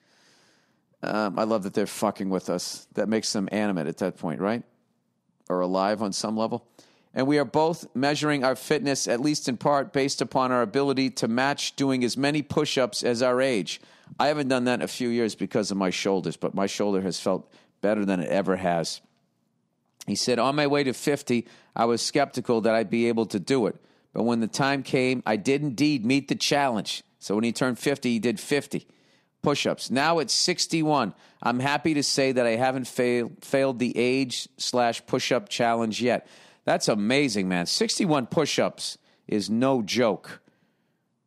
Um, I love that they're fucking with us. That makes them animate at that point, right? Or alive on some level. And we are both measuring our fitness, at least in part, based upon our ability to match doing as many push ups as our age. I haven't done that in a few years because of my shoulders, but my shoulder has felt. Better than it ever has. He said, On my way to 50, I was skeptical that I'd be able to do it. But when the time came, I did indeed meet the challenge. So when he turned 50, he did 50 push ups. Now it's 61. I'm happy to say that I haven't fa- failed the age slash push up challenge yet. That's amazing, man. 61 push ups is no joke.